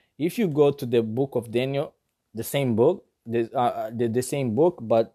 if you go to the book of daniel the same book the uh the the same book, but